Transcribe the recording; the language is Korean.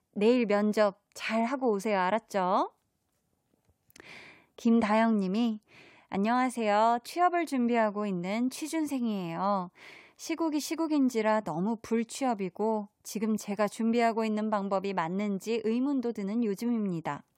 내일 면접 잘 하고 오세요. 알았죠? 김다영 님이, 안녕하세요. 취업을 준비하고 있는 취준생이에요. 시국이 시국인지라 너무 불취업이고, 지금 제가 준비하고 있는 방법이 맞는지 의문도 드는 요즘입니다.